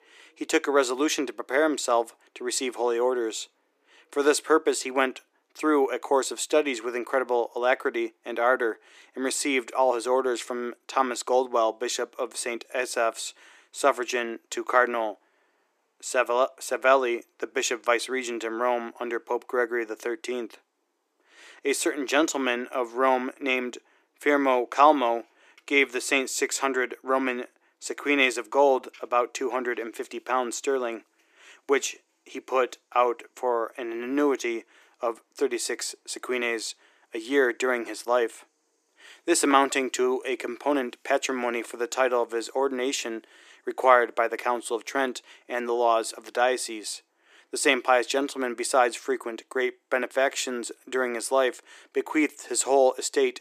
he took a resolution to prepare himself to receive holy orders for this purpose he went through a course of studies with incredible alacrity and ardor and received all his orders from thomas goldwell bishop of saint Asaph's, suffragan to cardinal savelli the bishop vicegerent in rome under pope gregory the thirteenth a certain gentleman of rome named firmo calmo. Gave the saint six hundred Roman sequines of gold, about two hundred and fifty pounds sterling, which he put out for an annuity of thirty six sequines a year during his life, this amounting to a component patrimony for the title of his ordination required by the Council of Trent and the laws of the diocese. The same pious gentleman, besides frequent great benefactions during his life, bequeathed his whole estate